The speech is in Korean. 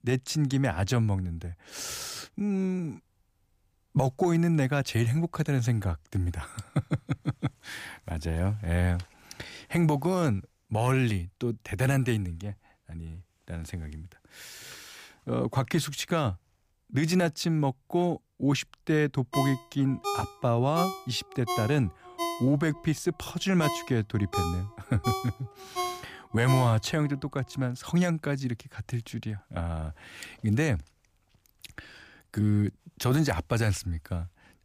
내친 김에 아전 먹는데 음... 먹고 있는 내가 제일 행복하다는 생각 듭니다. 맞아요. 예. 행복은 멀리 또 대단한 데 있는 게 아니라는 생각입니다. 어, 곽기숙 씨가 늦은 아침 먹고 50대 돋보기 낀 아빠와 20대 딸은 500 피스 퍼즐 맞추기에 돌입했네요. 외모와 체형도 똑같지만 성향까지 이렇게 같을 줄이야. 그런데. 아, 그 저든지 아빠잖습니까